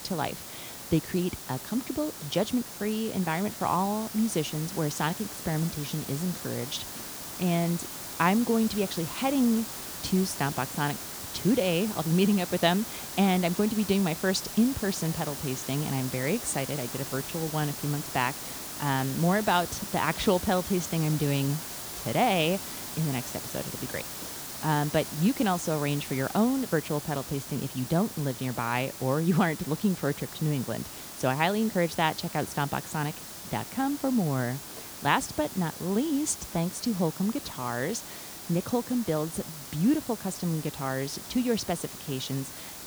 to life. They create a comfortable, judgment free environment for all musicians. Where Sonic experimentation is encouraged. And I'm going to be actually heading to Stompbox Sonic today. I'll be meeting up with them and I'm going to be doing my first in person pedal tasting. And I'm very excited. I did a virtual one a few months back. Um, more about the actual pedal tasting I'm doing today in the next episode. It'll be great. Um, but you can also arrange for your own virtual pedal tasting if you don't live nearby or you aren't looking for a trip to New England. So I highly encourage that. Check out Stompbox Sonic dot com for more. Last but not least, thanks to Holcomb Guitars, Nick Holcomb builds beautiful custom guitars to your specifications